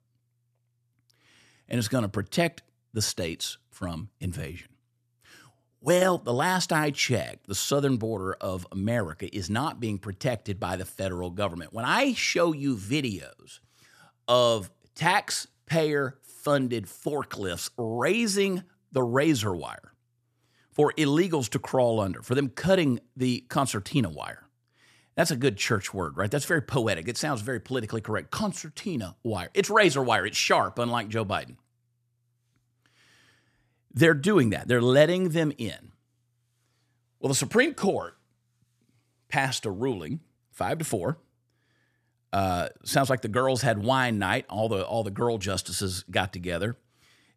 And it's going to protect the states from invasion. Well, the last I checked, the southern border of America is not being protected by the federal government. When I show you videos of taxpayer funded forklifts raising the razor wire for illegals to crawl under, for them cutting the concertina wire, that's a good church word, right? That's very poetic. It sounds very politically correct concertina wire. It's razor wire, it's sharp, unlike Joe Biden. They're doing that. They're letting them in. Well, the Supreme Court passed a ruling, five to four. Uh, sounds like the girls had wine night. All the, all the girl justices got together.